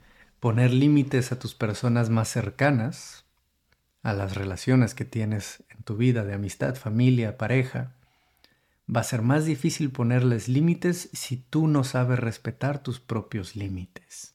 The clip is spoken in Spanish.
poner límites a tus personas más cercanas a las relaciones que tienes en tu vida de amistad, familia, pareja, va a ser más difícil ponerles límites si tú no sabes respetar tus propios límites,